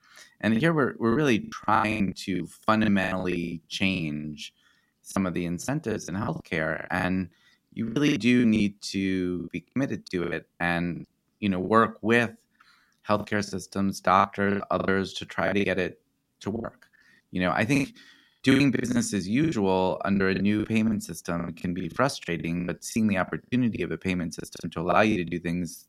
And here we're, we're really trying to fundamentally change some of the incentives in healthcare. And you really do need to be committed to it and, you know, work with healthcare systems, doctors, others to try to get it to work you know i think doing business as usual under a new payment system can be frustrating but seeing the opportunity of a payment system to allow you to do things